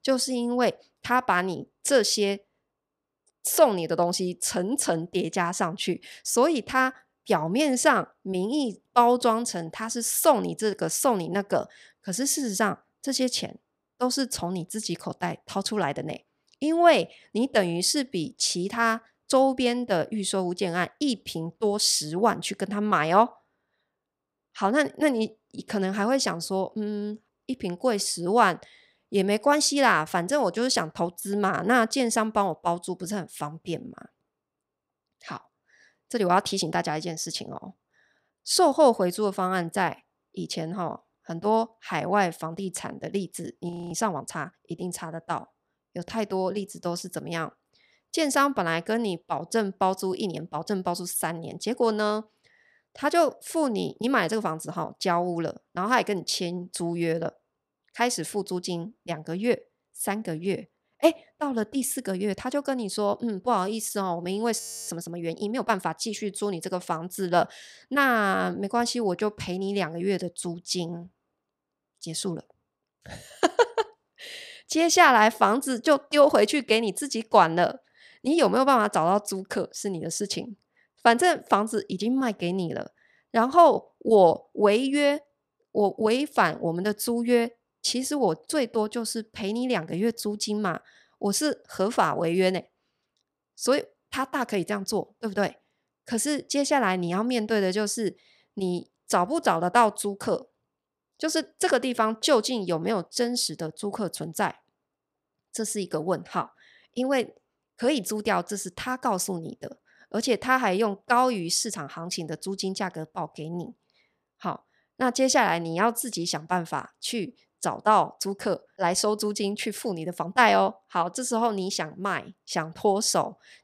就是因为他把你这些送你的东西层层叠加上去，所以他表面上名义包装成他是送你这个送你那个，可是事实上这些钱都是从你自己口袋掏出来的呢，因为你等于是比其他。周边的预售物件案，一平多十万，去跟他买哦。好，那那你,你可能还会想说，嗯，一平贵十万也没关系啦，反正我就是想投资嘛。那建商帮我包租不是很方便嘛。好，这里我要提醒大家一件事情哦，售后回租的方案在以前哈、哦，很多海外房地产的例子，你上网查一定查得到，有太多例子都是怎么样。建商本来跟你保证包租一年，保证包租三年，结果呢，他就付你，你买这个房子哈、哦，交屋了，然后他也跟你签租约了，开始付租金两个月、三个月，哎、欸，到了第四个月，他就跟你说，嗯，不好意思哦，我们因为什么什么原因没有办法继续租你这个房子了，那没关系，我就赔你两个月的租金，结束了，接下来房子就丢回去给你自己管了。你有没有办法找到租客是你的事情，反正房子已经卖给你了。然后我违约，我违反我们的租约，其实我最多就是赔你两个月租金嘛。我是合法违约呢，所以他大可以这样做，对不对？可是接下来你要面对的就是你找不找得到租客，就是这个地方究竟有没有真实的租客存在，这是一个问号，因为。可以租掉，这是他告诉你的，而且他还用高于市场行情的租金价格报给你。好，那接下来你要自己想办法去找到租客来收租金，去付你的房贷哦。好，这时候你想卖想脱手